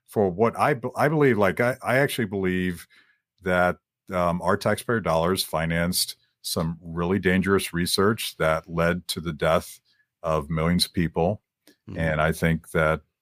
for what I I believe, like I, I actually believe that um, our taxpayer dollars financed some really dangerous research that led to the death of millions of people. Mm-hmm. And I think that